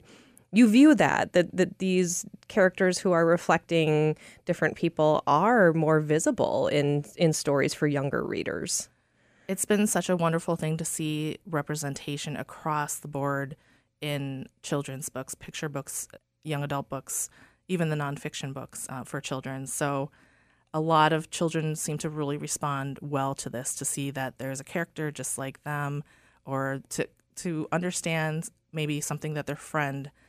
you view that, that that these characters who are reflecting different people are more visible in in stories for younger readers it's been such a wonderful thing to see representation across the board in children's books picture books young adult books even the nonfiction books uh, for children so a lot of children seem to really respond well to this to see that there's a character just like them or to to understand maybe something that their friend